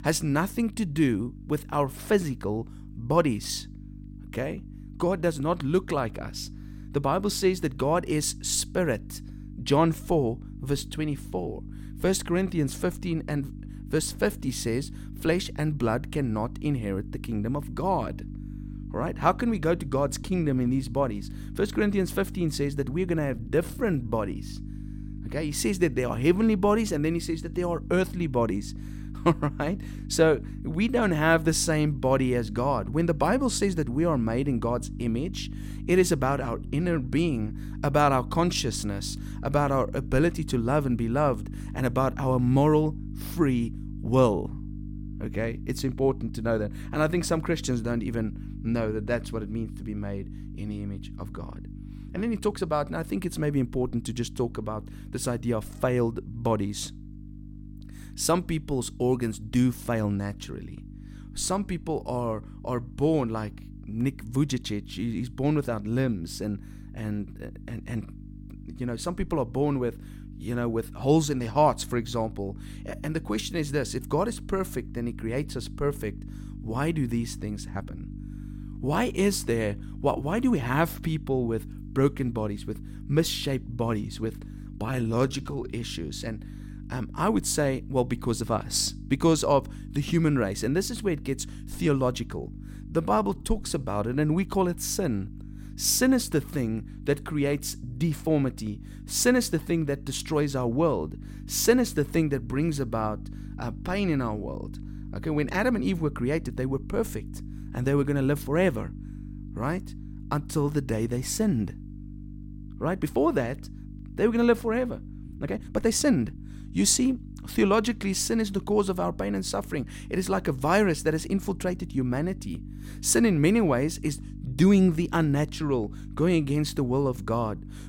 has nothing to do with our physical bodies, okay? God does not look like us. The Bible says that God is spirit, John 4 verse 24. 1 Corinthians 15 and verse 50 says flesh and blood cannot inherit the kingdom of God. All right, how can we go to God's kingdom in these bodies? 1 Corinthians 15 says that we're going to have different bodies. Okay, he says that there are heavenly bodies and then he says that there are earthly bodies. All right. So we don't have the same body as God. When the Bible says that we are made in God's image, it is about our inner being, about our consciousness, about our ability to love and be loved, and about our moral free will. Okay? It's important to know that. And I think some Christians don't even know that that's what it means to be made in the image of God. And then he talks about, and I think it's maybe important to just talk about this idea of failed bodies. Some people's organs do fail naturally. Some people are are born like Nick Vujicic; he's born without limbs, and and and and you know some people are born with, you know, with holes in their hearts, for example. And the question is this: If God is perfect and He creates us perfect, why do these things happen? Why is there what? Why do we have people with Broken bodies, with misshaped bodies, with biological issues. And um, I would say, well, because of us, because of the human race. And this is where it gets theological. The Bible talks about it, and we call it sin. Sin is the thing that creates deformity, sin is the thing that destroys our world, sin is the thing that brings about uh, pain in our world. Okay, when Adam and Eve were created, they were perfect and they were going to live forever, right? Until the day they sinned. Right before that, they were going to live forever. Okay, but they sinned. You see, theologically, sin is the cause of our pain and suffering. It is like a virus that has infiltrated humanity. Sin, in many ways, is doing the unnatural, going against the will of God.